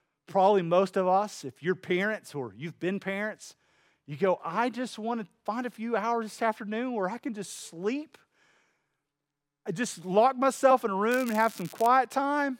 Probably most of us, if you're parents or you've been parents, you go, I just want to find a few hours this afternoon where I can just sleep. I just lock myself in a room and have some quiet time